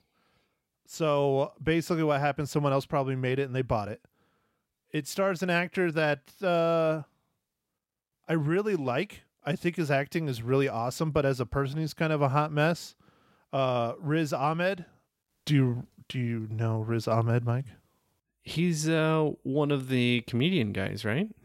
So basically, what happened? Someone else probably made it and they bought it. It stars an actor that uh, I really like. I think his acting is really awesome, but as a person, he's kind of a hot mess. Uh, Riz Ahmed. Do you. Do you know Riz Ahmed, Mike? He's uh, one of the comedian guys, right?